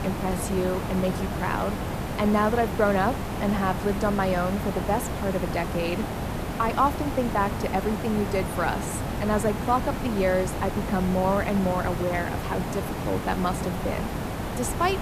impress you, and make you proud. And now that I've grown up and have lived on my own for the best part of a decade, I often think back to everything you did for us. And as I clock up the years, I become more and more aware of how difficult that must have been.